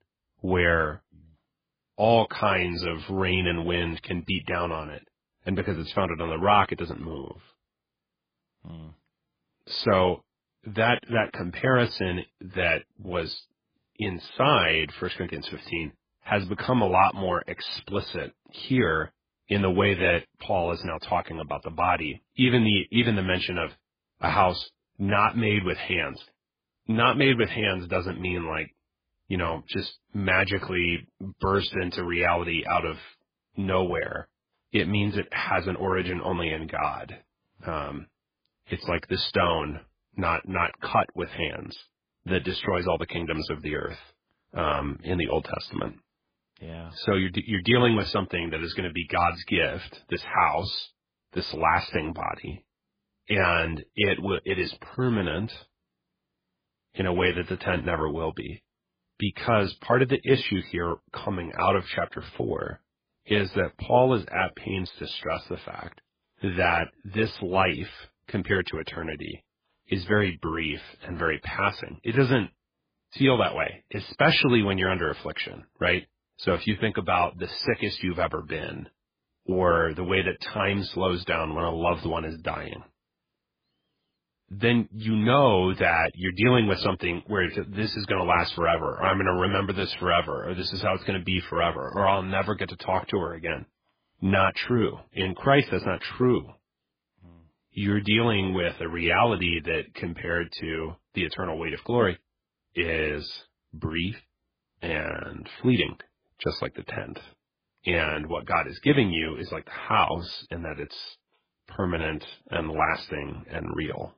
where all kinds of rain and wind can beat down on it and because it's founded on the rock it doesn't move hmm. so that that comparison that was inside 1 Corinthians 15 has become a lot more explicit here in the way that Paul is now talking about the body, even the even the mention of a house not made with hands, not made with hands doesn't mean like you know just magically burst into reality out of nowhere. It means it has an origin only in God. Um, it's like the stone not not cut with hands that destroys all the kingdoms of the earth um, in the Old Testament. Yeah. So you're, de- you're dealing with something that is going to be God's gift, this house, this lasting body, and it w- it is permanent in a way that the tent never will be. Because part of the issue here, coming out of chapter four, is that Paul is at pains to stress the fact that this life compared to eternity is very brief and very passing. It doesn't feel that way, especially when you're under affliction, right? So, if you think about the sickest you've ever been, or the way that time slows down when a loved one is dying, then you know that you're dealing with something where this is going to last forever, or I'm going to remember this forever, or this is how it's going to be forever, or I'll never get to talk to her again. Not true. In Christ, that's not true. You're dealing with a reality that, compared to the eternal weight of glory, is brief and fleeting. Just like the tent, and what God is giving you is like the house in that it's permanent and lasting and real.